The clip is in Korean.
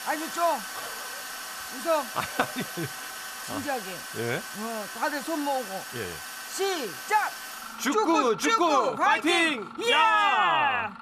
아셨죠? 웃어. 아니, 아니, 진지하게. 아, 예. 어, 다들 손 모으고. 예, 예. 시작! 쭈꾸, 쭈꾸, 쭈꾸, 쭈꾸 화이팅! 파이팅! 야! 야!